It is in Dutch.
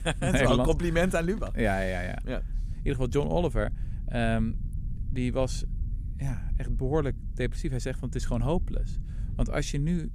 Het is van een compliment aan Lubach ja, ja ja ja in ieder geval John Oliver um, die was ja, echt behoorlijk depressief. Hij zegt van het is gewoon hopeless. Want als je nu